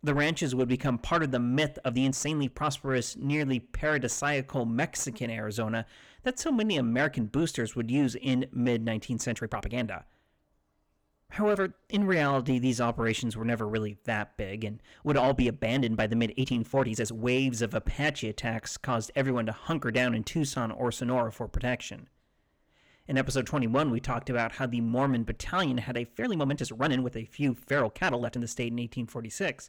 The ranches would become part of the myth of the insanely prosperous, nearly paradisiacal Mexican Arizona that so many American boosters would use in mid 19th century propaganda. However, in reality, these operations were never really that big and would all be abandoned by the mid 1840s as waves of Apache attacks caused everyone to hunker down in Tucson or Sonora for protection. In episode 21, we talked about how the Mormon battalion had a fairly momentous run in with a few feral cattle left in the state in 1846,